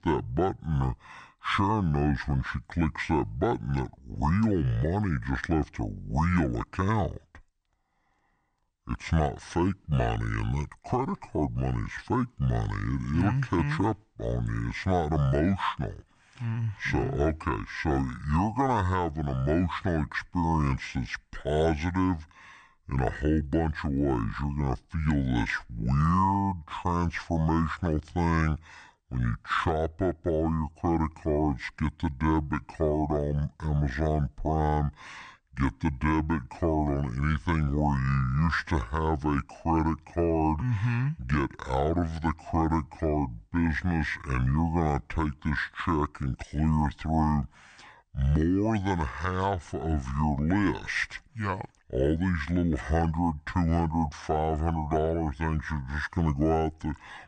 that button, or Sharon knows when she clicks that button, that real money just left a real account. It's not fake money, and that credit card money is fake money. It, it'll mm-hmm. catch up on you. It's not emotional. Mm-hmm. So, okay, so you're gonna have an emotional experience that's positive in a whole bunch of ways. You're gonna feel this weird transformational thing when you chop up all your credit cards, get the debit card on Amazon Prime, get the debit card on anything where you used to have a credit card, mm-hmm. get out of the credit card business, and you're gonna take this check and clear through more than half of your list. Yeah. All these little hundred 200 five hundred dollar things are just gonna go out